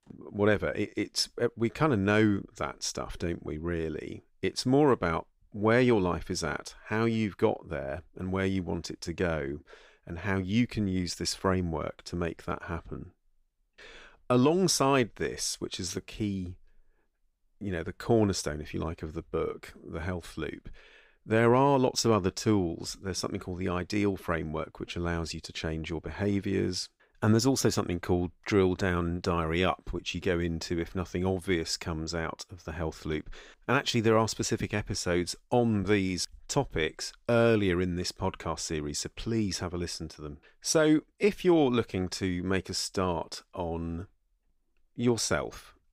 whatever. It, it's we kind of know that stuff, don't we? Really, it's more about. Where your life is at, how you've got there, and where you want it to go, and how you can use this framework to make that happen. Alongside this, which is the key, you know, the cornerstone, if you like, of the book, The Health Loop, there are lots of other tools. There's something called the Ideal Framework, which allows you to change your behaviors. And there's also something called Drill Down Diary Up, which you go into if nothing obvious comes out of the health loop. And actually, there are specific episodes on these topics earlier in this podcast series. So please have a listen to them. So if you're looking to make a start on yourself